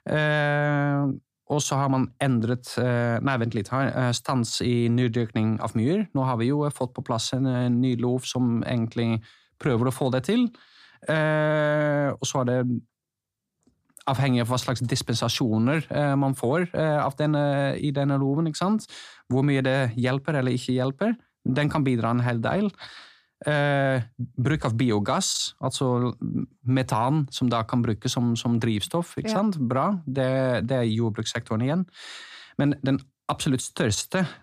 Og så har man endret Nei, vent litt, her, stans i nydyrking av myr. Nå har vi jo fått på plass en ny lov som egentlig prøver å få det til. Og så er det avhengig av hva slags dispensasjoner man får av denne, i denne loven, ikke sant? hvor mye det hjelper eller ikke hjelper. Den kan bidra en hel deil. Eh, bruk av biogass, altså metan, som da kan brukes som, som drivstoff, ikke ja. sant? Bra. Det, det er jordbrukssektoren igjen. Men det absolutt største